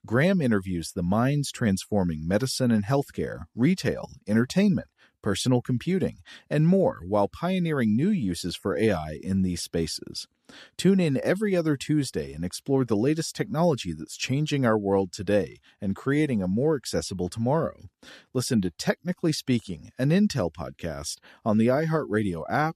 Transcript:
Graham interviews the minds transforming medicine and healthcare, retail, entertainment, Personal computing, and more, while pioneering new uses for AI in these spaces. Tune in every other Tuesday and explore the latest technology that's changing our world today and creating a more accessible tomorrow. Listen to Technically Speaking, an Intel podcast on the iHeartRadio